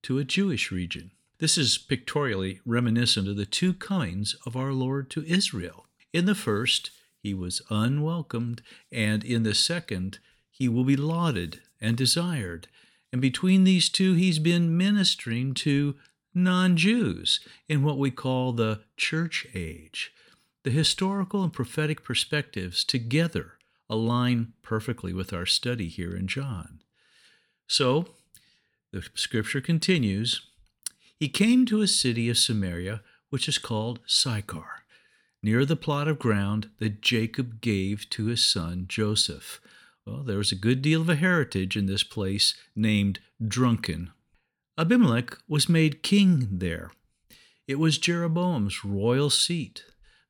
To a Jewish region. This is pictorially reminiscent of the two comings of our Lord to Israel. In the first, he was unwelcomed, and in the second, he will be lauded and desired. And between these two, he's been ministering to non-Jews in what we call the church age. The historical and prophetic perspectives together align perfectly with our study here in John. So the scripture continues he came to a city of samaria which is called sychar near the plot of ground that jacob gave to his son joseph well there was a good deal of a heritage in this place named drunken. abimelech was made king there it was jeroboam's royal seat